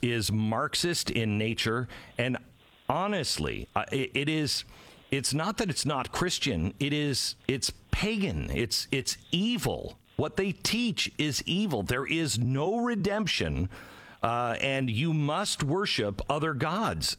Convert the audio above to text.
um, is Marxist in nature. And honestly, uh, it, it is. It's not that it's not Christian; it is. It's pagan. It's it's evil. What they teach is evil. There is no redemption, uh, and you must worship other gods.